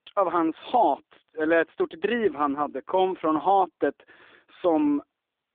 av hans hat, eller ett stort driv han hade kom från hatet som